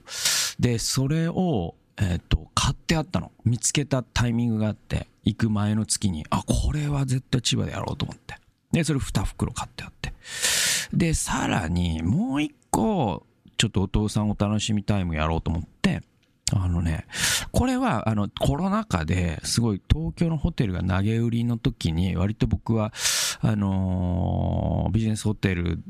。で、それを、えー、と買ってあったの見つけたタイミングがあって行く前の月にあこれは絶対千葉でやろうと思ってでそれ2袋買ってあってでさらにもう一個ちょっとお父さんお楽しみタイムやろうと思ってあのねこれはあのコロナ禍ですごい東京のホテルが投げ売りの時に割と僕はあのー、ビジネスホテル